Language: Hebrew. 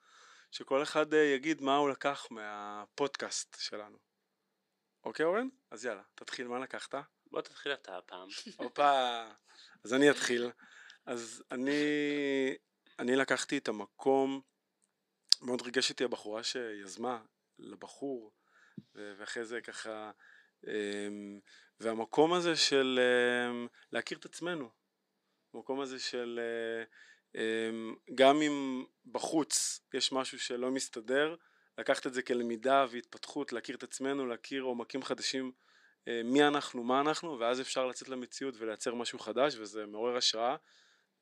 שכל אחד יגיד מה הוא לקח מהפודקאסט שלנו. אוקיי, אורן? אז יאללה, תתחיל מה לקחת. בוא תתחיל אתה פעם. אז אני אתחיל. אז אני, אני לקחתי את המקום, מאוד ריגשתי הבחורה שיזמה לבחור, ואחרי זה ככה... והמקום הזה של להכיר את עצמנו. המקום הזה של... גם אם בחוץ יש משהו שלא מסתדר, לקחת את זה כלמידה והתפתחות, להכיר את עצמנו, להכיר עומקים חדשים מי אנחנו, מה אנחנו, ואז אפשר לצאת למציאות ולייצר משהו חדש, וזה מעורר השראה